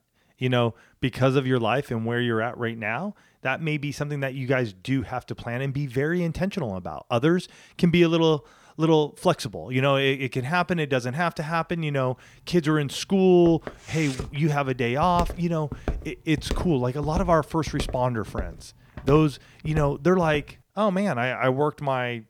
You know, because of your life and where you're at right now, that may be something that you guys do have to plan and be very intentional about. Others can be a little little flexible you know it, it can happen it doesn't have to happen you know kids are in school hey you have a day off you know it, it's cool like a lot of our first responder friends those you know they're like oh man i, I worked my